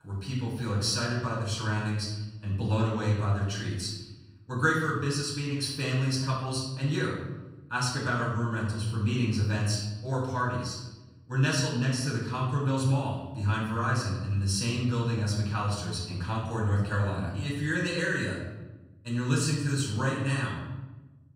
where people feel excited by their surroundings and blown away by their treats. We're great for business meetings, families, couples, and you. Ask about our room rentals for meetings, events, or parties. We're nestled next to the Concord Mills Mall behind Verizon and in the same building as McAllister's in Concord, North Carolina. If you're in the area and you're listening to this right now,